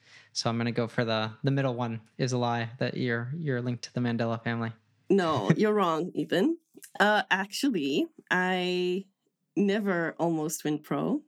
So I'm going to go for the the middle one is a lie that you you're linked to the Mandela family. No, you're wrong, Ethan. Uh, actually, I never almost went pro